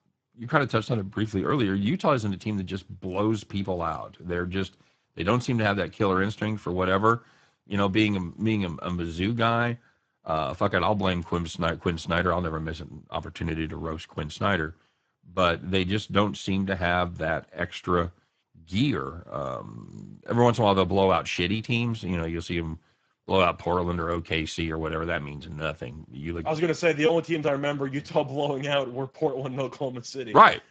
you kind of touched on it briefly earlier. Utah isn't a team that just blows people out. They're just they don't seem to have that killer instinct for whatever. You know, being a being a, a Mizzou guy, uh, fuck it. I'll blame Quinn Quinn Snyder. I'll never miss an opportunity to roast Quinn Snyder. But they just don't seem to have that extra gear. Um, every once in a while, they'll blow out shitty teams. You know, you'll see them blow out Portland or OKC or whatever. That means nothing. You look- I was going to say the only teams I remember Utah blowing out were Portland and Oklahoma City. Right,